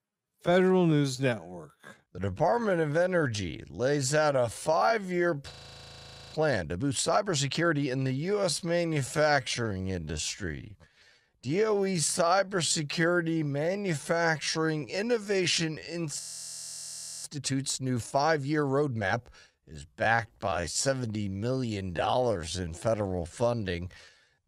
Federal News Network. The Department of Energy lays out a five year plan to boost cybersecurity in the U.S. manufacturing industry. DOE Cybersecurity Manufacturing Innovation Institute's new five year roadmap is backed by $70 million in federal funding.